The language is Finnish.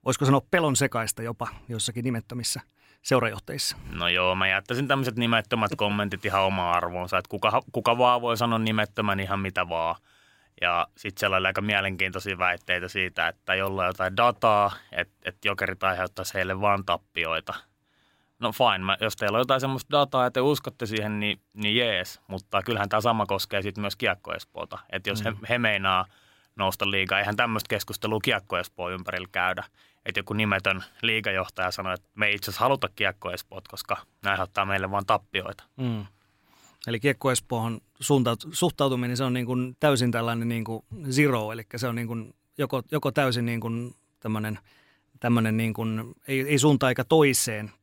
voisiko sanoa pelon sekaista jopa jossakin nimettömissä seurajohtajissa. No joo, mä jättäisin tämmöiset nimettömät kommentit ihan omaan arvoonsa, että kuka, kuka vaan voi sanoa nimettömän ihan mitä vaan. Ja sitten siellä oli aika mielenkiintoisia väitteitä siitä, että jollain jotain dataa, että et Jokerit aiheuttaisi heille vaan tappioita. No fine, mä, jos teillä on jotain semmoista dataa että te uskotte siihen, niin, niin jees, mutta kyllähän tämä sama koskee sitten myös kiekkoespoota. Että jos he, mm. he meinaa nousta liikaa, eihän tämmöistä keskustelua kiekkoespoon ympärillä käydä että joku nimetön liikajohtaja sanoi, että me ei itse asiassa haluta kiekko koska ne aiheuttaa meille vain tappioita. Mm. Eli kiekko Espoon suuntaut- suhtautuminen se on niin kuin täysin tällainen niin kuin zero, eli se on niin kuin joko, joko täysin niin kuin tämmönen, tämmönen niin kuin, ei, ei, suunta aika toiseen,